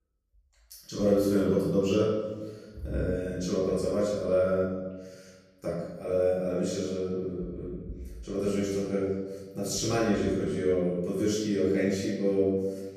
Trzeba robić swoje roboty dobrze, yy, trzeba pracować, ale tak, ale, ale myślę, że yy, trzeba też wziąć trochę na wstrzymanie, jeżeli chodzi o podwyżki i o chęci, bo